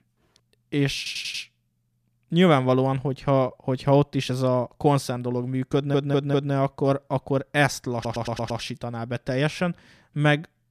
És nyilvánvalóan, hogyha, hogyha ott is ez a konszent dolog működne, akkor, akkor ezt lassítaná be teljesen, meg,